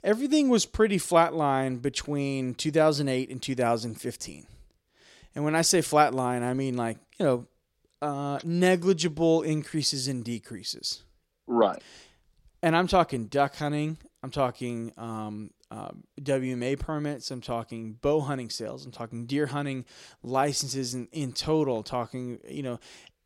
everything was pretty flat line between 2008 and 2015 and when i say flatline, i mean like you know uh, negligible increases and decreases right and i'm talking duck hunting i'm talking um, uh, wma permits i'm talking bow hunting sales i'm talking deer hunting licenses in, in total talking you know